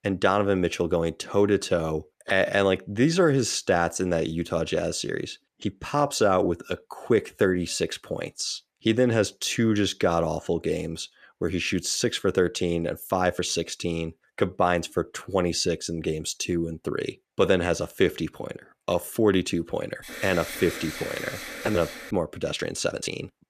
and Donovan Mitchell going toe to toe. And like these are his stats in that Utah Jazz series. He pops out with a quick thirty-six points. He then has two just god awful games where he shoots six for thirteen and five for sixteen, combines for twenty-six in games two and three. But then has a fifty-pointer, a forty-two-pointer, and a fifty-pointer, and then a more pedestrian seventeen.